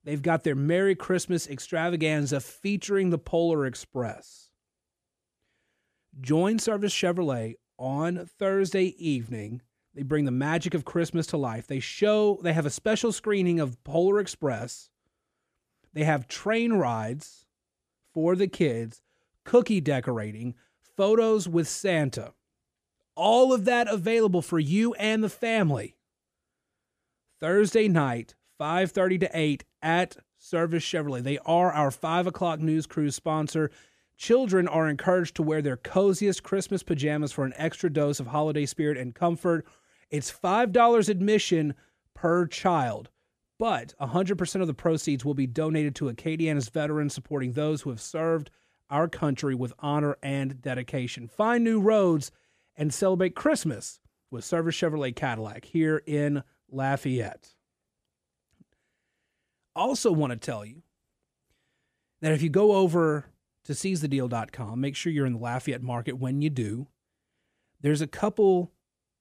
They've got their Merry Christmas Extravaganza featuring the Polar Express. Join Service Chevrolet on Thursday evening. They bring the magic of Christmas to life. They show they have a special screening of Polar Express. They have train rides for the kids, cookie decorating, photos with Santa. All of that available for you and the family. Thursday night, five thirty to eight at Service Chevrolet. They are our five o'clock news crew sponsor. Children are encouraged to wear their coziest Christmas pajamas for an extra dose of holiday spirit and comfort. It's $5 admission per child, but 100% of the proceeds will be donated to Acadiana's veterans supporting those who have served our country with honor and dedication. Find new roads and celebrate Christmas with Service Chevrolet Cadillac here in Lafayette. Also want to tell you that if you go over to deal.com, make sure you're in the Lafayette market when you do, there's a couple...